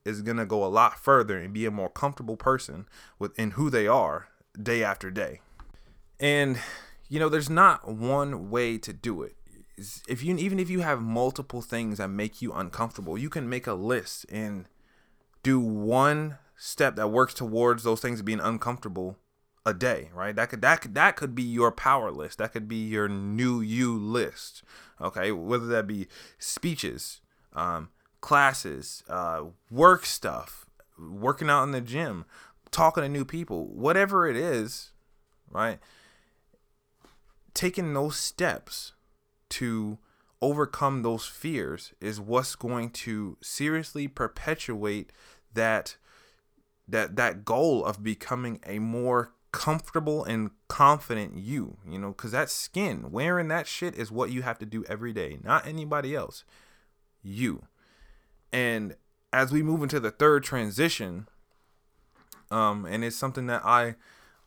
is gonna go a lot further and be a more comfortable person within who they are day after day. And you know, there's not one way to do it if you even if you have multiple things that make you uncomfortable, you can make a list and do one step that works towards those things being uncomfortable a day right that could, that could that could be your power list that could be your new you list okay whether that be speeches, um, classes, uh, work stuff, working out in the gym, talking to new people, whatever it is, right taking those steps, to overcome those fears is what's going to seriously perpetuate that that that goal of becoming a more comfortable and confident you. You know, cause that skin, wearing that shit is what you have to do every day. Not anybody else. You. And as we move into the third transition, um, and it's something that I